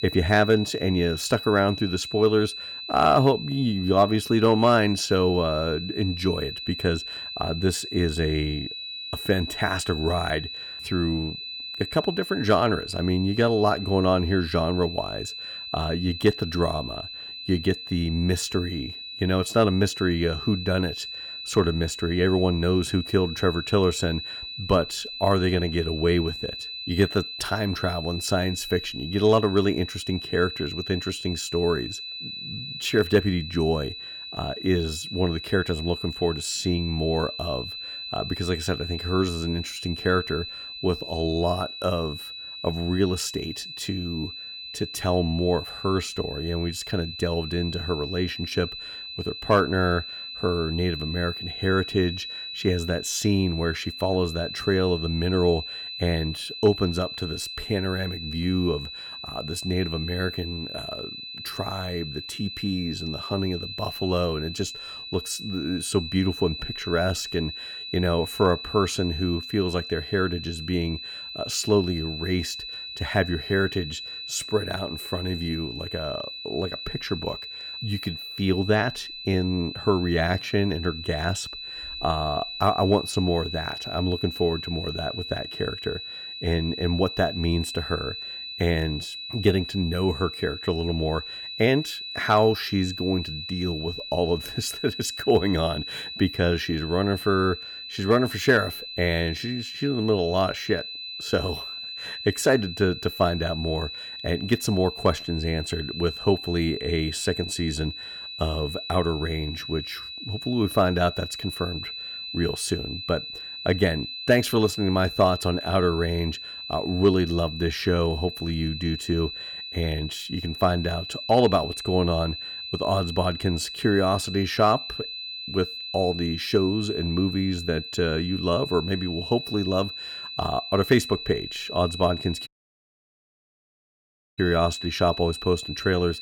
if you haven't and you stuck around through the spoilers i hope you obviously don't mind so uh, enjoy it because uh, this is a, a fantastic ride through a couple different genres i mean you got a lot going on here genre-wise uh, you get the drama you get the mystery you know it's not a mystery who done it sort of mystery everyone knows who killed trevor tillerson but are they going to get away with it you get the time travel and science fiction you get a lot of really interesting characters with interesting stories sheriff deputy joy uh, is one of the characters I'm looking forward to seeing more of, uh, because, like I said, I think hers is an interesting character with a lot of of real estate to to tell more of her story. And we just kind of delved into her relationship with her partner, her Native American heritage. She has that scene where she follows that trail of the mineral. And opens up to this panoramic view of uh, this Native American uh, tribe, the teepees, and the hunting of the buffalo, and it just looks so beautiful and picturesque. And you know, for a person who feels like their heritage is being uh, slowly erased, to have your heritage spread out in front of you like a like a picture book, you could feel that in her reaction and her gasp. Uh, I, I want some more of that. I'm looking forward to more of that with that character, and, and what that means to her, and getting to know her character a little more, and how she's going to deal with all of this that is going on because she's running for she's running for sheriff, and she's she's in the middle of a lot of shit. So excited to to find out more and get some more questions answered with hopefully a second season of outer range which hopefully we find out that's confirmed real soon but again thanks for listening to my thoughts on outer range i uh, really love this show hopefully you do too and you can find out all about what's going on with oddsbodkins curiosity shop with all the shows and movies that uh, you love or maybe will hopefully love uh, on a facebook page oddsbodkins curiosity shop always posting trailers